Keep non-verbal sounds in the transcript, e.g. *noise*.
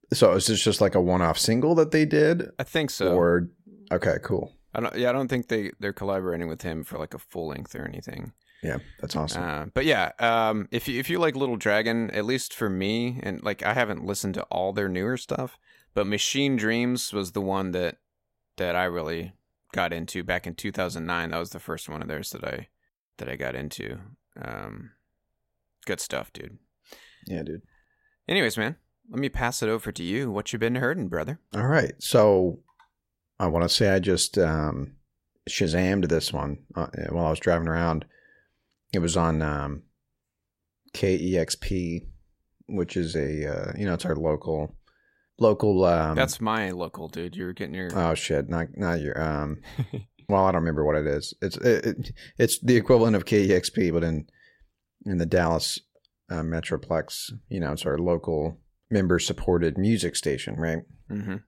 Um, so was this just like a one-off single that they did? I think so. Or, okay, cool. I don't. Yeah, I don't think they they're collaborating with him for like a full length or anything. Yeah, that's awesome. Uh, but yeah, um, if you if you like Little Dragon, at least for me, and like I haven't listened to all their newer stuff, but Machine Dreams was the one that that I really got into back in two thousand nine. That was the first one of theirs that I. That I got into. Um, good stuff, dude. Yeah, dude. Anyways, man, let me pass it over to you. What you been hurting, brother? All right. So, I want to say I just um, Shazammed this one while I was driving around. It was on um, KEXP, which is a, uh, you know, it's our local, local... Um, That's my local, dude. You were getting your... Oh, shit. Not, not your... Um- *laughs* Well, I don't remember what it is. It's it, it, it's the equivalent of KEXP, but in in the Dallas uh, Metroplex, you know, it's our local member supported music station, right? Mm-hmm.